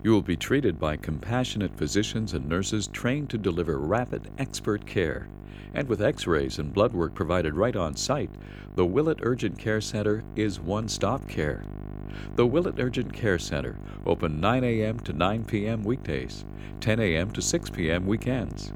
You will be treated by compassionate physicians and nurses trained to deliver rapid expert care. And with X-rays and blood work provided right on site, the Willett Urgent Care Center is one-stop care. The Willett Urgent Care Center open 9 a.m. to 9 p.m. weekdays, 10 a.m. to 6 p.m. weekends.